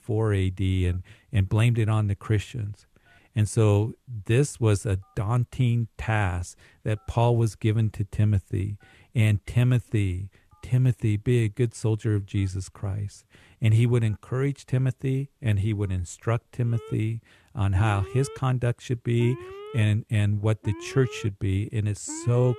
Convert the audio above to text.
AD and, and blamed it on the Christians. And so this was a daunting task that Paul was given to Timothy. And Timothy... Timothy be a good soldier of Jesus Christ and he would encourage Timothy and he would instruct Timothy on how his conduct should be and and what the church should be and it's so